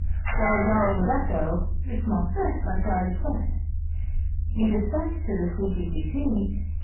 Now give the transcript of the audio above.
While y'all are with Echo, you're small fish, like you already said. You defect to the CCCP,